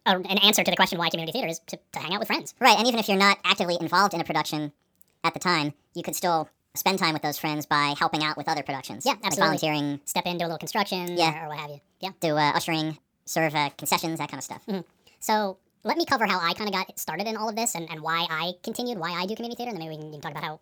a, an answer to the question why community theater is to, to hang out with friends. Right. And even if you're not actively involved in a production at the time, you could still. Spend time with those friends by helping out with other productions. Yeah, absolutely. Like volunteering. Step in, do a little construction yeah. or, or what have you. Yeah. Do uh, ushering, serve uh, concessions, that kind of stuff. Mm-hmm. So let me cover how I kind of got started in all of this and and why I continued, why I do community theater, and then maybe we can you can talk about how,